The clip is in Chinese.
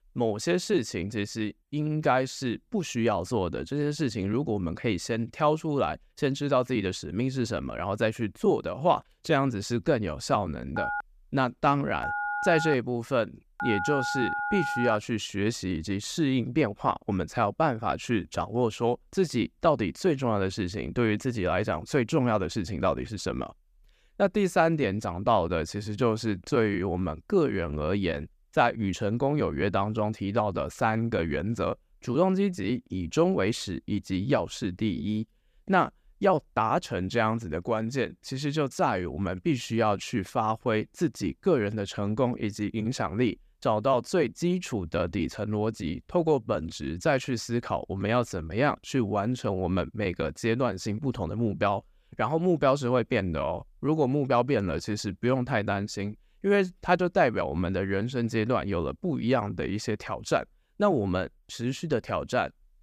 某些事情其实应该是不需要做的。这些事情如果我们可以先挑出来，先知道自己的使命是什么，然后再去做的话，这样子是更有效能的。那当然，在这一部分，也就是必须要去学习以及适应变化，我们才有办法去掌握说自己到底最重要的事情，对于自己来讲最重要的事情到底是什么。那第三点讲到的，其实就是对于我们个人而言在，在与成功有约当中提到的三个原则：主动积极、以终为始，以及要事第一。那要达成这样子的关键，其实就在于我们必须要去发挥自己个人的成功以及影响力，找到最基础的底层逻辑，透过本质再去思考我们要怎么样去完成我们每个阶段性不同的目标。然后目标是会变的哦。如果目标变了，其实不用太担心，因为它就代表我们的人生阶段有了不一样的一些挑战。那我们持续的挑战